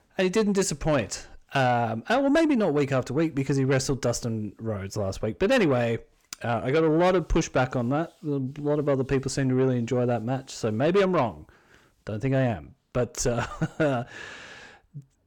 And he didn't disappoint. Um, oh, well, maybe not week after week because he wrestled Dustin Rhodes last week. But anyway. Uh, I got a lot of pushback on that. A lot of other people seem to really enjoy that match, so maybe I'm wrong. Don't think I am, but